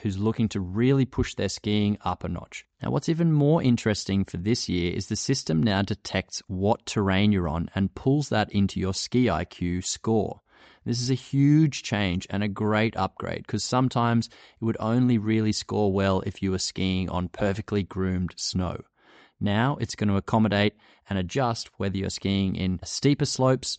looking to really push their skiing up a notch. Now, what's even more interesting for this year is the system now detects what terrain you're on and pulls that into your ski IQ score. This is a huge change and a great upgrade because sometimes it would only really score well if you were skiing on perfectly groomed snow. Now it's going to accommodate and adjust whether you're skiing in steeper slopes,